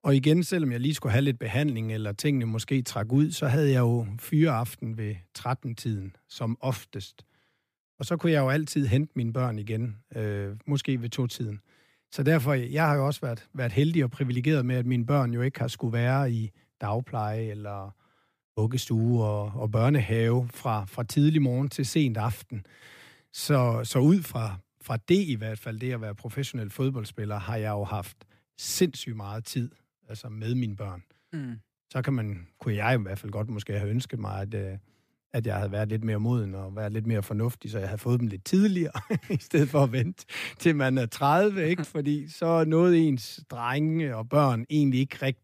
Og igen, selvom jeg lige skulle have lidt behandling, eller tingene måske træk ud, så havde jeg jo aften ved 13-tiden som oftest. Og så kunne jeg jo altid hente mine børn igen, øh, måske ved to tiden. Så derfor, jeg har jo også været, været, heldig og privilegeret med, at mine børn jo ikke har skulle være i dagpleje eller buggestue og, og børnehave fra, fra tidlig morgen til sent aften. Så, så ud fra, fra, det i hvert fald, det at være professionel fodboldspiller, har jeg jo haft sindssygt meget tid altså med mine børn. Mm. Så kan man, kunne jeg i hvert fald godt måske have ønsket mig, at, øh, at jeg havde været lidt mere moden og været lidt mere fornuftig, så jeg havde fået dem lidt tidligere, i stedet for at vente til man er 30, ikke? fordi så nåede ens drenge og børn egentlig ikke